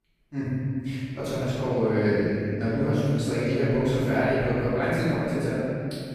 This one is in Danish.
Mm. Og Thomas Skov, øh, når du har strikket de her bukser færdige, hvor, hvor lang tid kommer det til at tage dig?